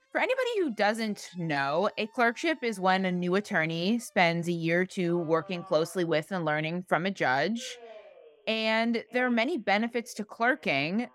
for anybody who doesn't know, a clerkship is when a new attorney spends a year or two working closely with and learning from a judge and there are many benefits to clerking